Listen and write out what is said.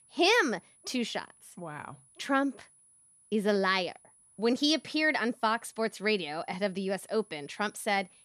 him 2 shots. Wow. Trump is a liar. When he appeared on Fox Sports Radio ahead of the US Open, Trump said